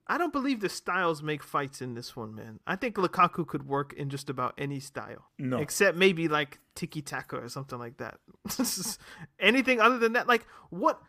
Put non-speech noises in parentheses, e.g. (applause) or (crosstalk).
I don't believe the styles make fights in this one, man. I think Lukaku could work in just about any style. No, except maybe like tiki-taka or something like that. (laughs) Anything other than that like what